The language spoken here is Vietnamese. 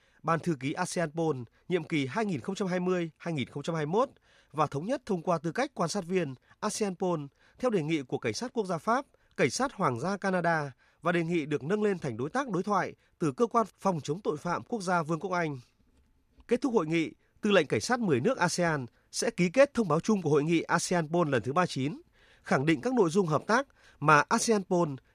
Ban thư ký ASEANpol nhiệm kỳ 2020-2021 và thống nhất thông qua tư cách quan sát viên ASEANpol theo đề nghị của Cảnh sát Quốc gia Pháp, Cảnh sát Hoàng gia Canada và đề nghị được nâng lên thành đối tác đối thoại từ cơ quan phòng chống tội phạm quốc gia Vương quốc Anh. Kết thúc hội nghị, tư lệnh cảnh sát 10 nước ASEAN sẽ ký kết thông báo chung của hội nghị ASEAN Pool lần thứ 39, khẳng định các nội dung hợp tác mà ASEAN Pool